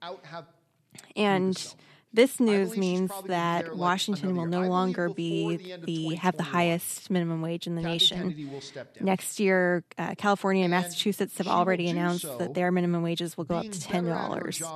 And this news means that Washington will no longer be the have the highest minimum wage in the nation. Next year, uh, California and Massachusetts have already announced that their minimum wages will go up to ten dollars.